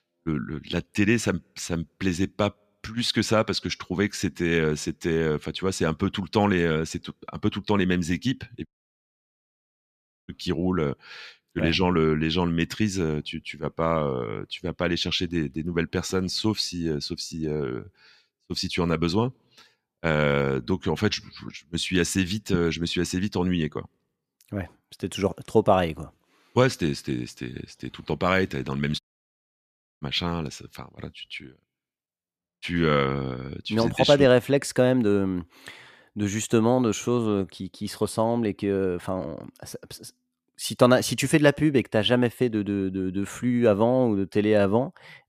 le, le, la télé ça ne me, me plaisait pas plus que ça parce que je trouvais que c'était c'était enfin tu vois c'est un peu tout le temps les c'est tout, un peu tout le temps les mêmes équipes évidemment truc qui roule que ouais. les gens le les gens le maîtrisent tu ne vas pas tu vas pas aller chercher des, des nouvelles personnes sauf si sauf si sauf si tu en as besoin euh, donc en fait je, je, je me suis assez vite je me suis assez vite ennuyé quoi ouais c'était toujours trop pareil quoi ouais c'était c'était, c'était, c'était tout le temps pareil Tu es dans le même studio machin enfin voilà tu... tu tu, euh, tu Mais on ne prend des pas choses. des réflexes quand même de, de justement de choses qui, qui se ressemblent. et que enfin, si, as, si tu fais de la pub et que tu n'as jamais fait de, de, de flux avant ou de télé avant,